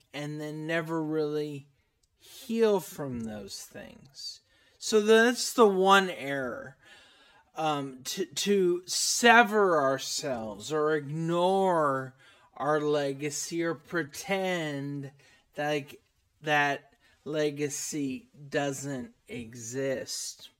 and then never really heal from those things. So that's the one error um, to, to sever ourselves or ignore our legacy or pretend that. Like, that legacy doesn't exist